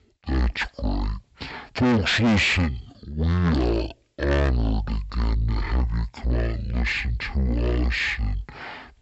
That's great. Folks, listen. We are honored again to have you come out and listen to us and